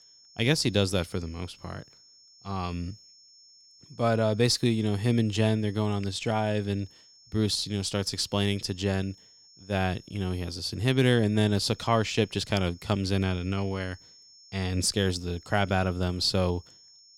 i guess he does that for the most part um, but uh, basically you know him and jen they're going on this drive and bruce you know starts explaining to jen that you know he has this inhibitor and then it's a car ship just kind of comes in out of nowhere and scares the crab out of them so